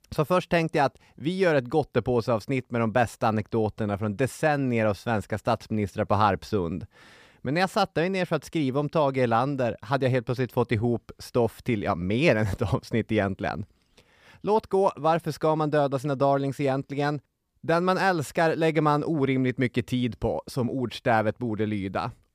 Så först tänkte jag att vi gör ett gottepåseavsnitt med de bästa anekdoterna från decennier av svenska statsministrar på Harpsund. Men när jag satte mig ner för att skriva om Tage Erlander hade jag helt plötsligt fått ihop stoff till, ja, mer än ett avsnitt egentligen. Låt gå. Varför ska man döda sina darlings egentligen? Den man älskar lägger man orimligt mycket tid på, som ordstävet borde lyda.